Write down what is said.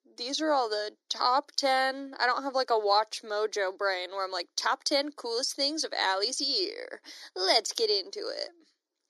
these are all the top ten. I don't have like a watch mojo brain where I'm like top ten coolest things of Allie's year. Let's get into it.